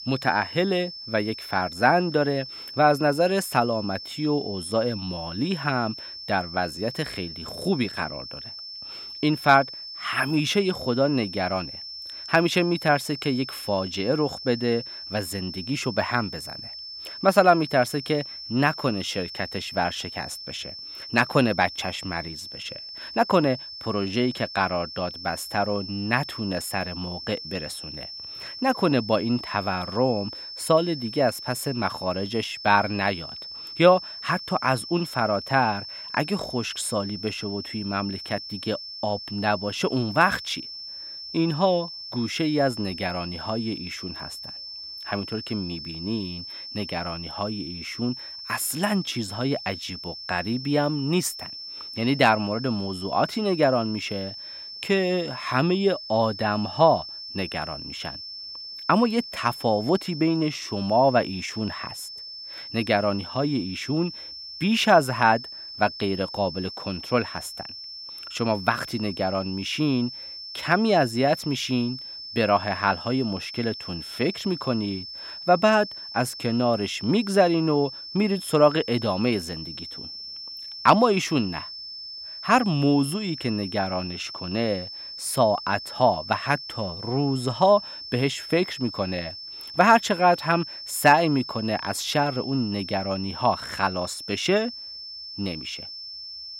متعهل و یک فرزند داره و از نظر سلامتی و اوضاع مالی هم در وضعیت خیلی خوبی قرار داره این فرد همیشه خدا نگرانه همیشه میترسه که یک فاجعه رخ بده و زندگیشو به هم بزنه مثلا میترسه که نکنه شرکتش ورشکست بشه نکنه بچش مریض بشه نکنه پروژه‌ای که قرار داد بسته رو نتونه سر موقع برسونه نکنه با این تورم سال دیگه از پس مخارجش بر نیاد یا حتی از اون فراتر اگه خشک سالی بشه و توی مملکت دیگه آب نباشه اون وقت چی؟ اینها گوشه ای از نگرانی های ایشون هستند. همینطور که میبینین نگرانی های ایشون اصلا چیزهای عجیب و غریبی هم نیستن یعنی در مورد موضوعاتی نگران میشه که همه آدم ها نگران میشن اما یه تفاوتی بین شما و ایشون هست نگرانی های ایشون بیش از حد و غیر قابل کنترل هستن شما وقتی نگران میشین کمی اذیت میشین به راه حل های مشکلتون فکر میکنید و بعد از کنارش میگذرین و میرید سراغ ادامه زندگیتون اما ایشون نه هر موضوعی که نگرانش کنه ساعتها و حتی روزها بهش فکر میکنه و هر چقدر هم سعی میکنه از شر اون نگرانی ها خلاص بشه نمیشه